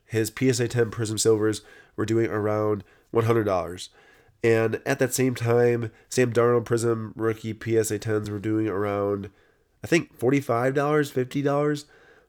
his PSA 10 Prism Silvers were doing around. $100 and at that same time Sam Darnold Prism rookie PSA 10s were doing around I think $45 $50